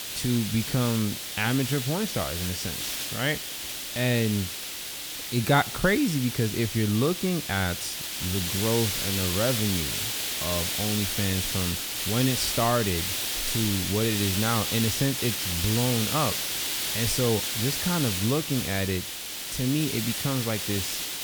to become amateur porn stars in a sense, right? And it got crazy because if you're looking at the growth and the revenue of OnlyFans from when it started, to what it is now in a sense it's blown up and so just kind of looking at it to me it becomes like this